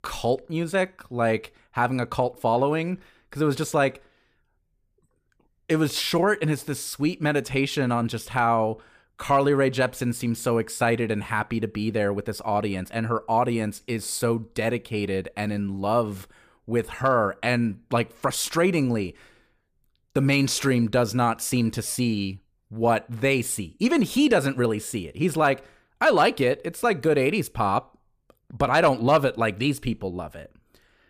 Cult music, like having a cult following, because it was just like it was short and it's this sweet meditation on just how Carly Rae Jepsen seems so excited and happy to be there with this audience, and her audience is so dedicated and in love with her. And like, frustratingly, the mainstream does not seem to see what they see, even he doesn't really see it. He's like, I like it, it's like good 80s pop but I don't love it like these people love it.